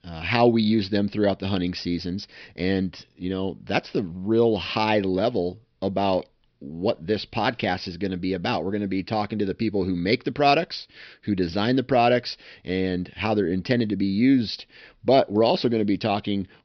Uh, how we use them throughout the hunting seasons and you know that's the real high level about what this podcast is going to be about we're going to be talking to the people who make the products who design the products and how they're intended to be used but we're also going to be talking